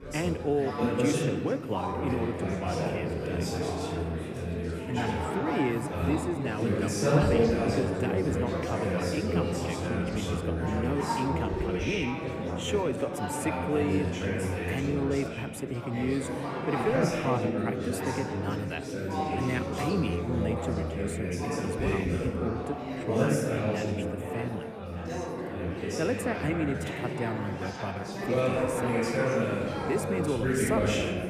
and or reduce her workload in order to provide care for Dave. And number 3 is this is now a double whammy because Dave is not covered by income protection, which means he's got no income coming in, sure he's got some sick leave or maybe some annual leave perhaps that he can use, but if they're in private practice they get none of that and now amy will need to reduce her income as well in order to try and manage the family now let's say amy needs to cut down on her work by about 50% this means all of a sudden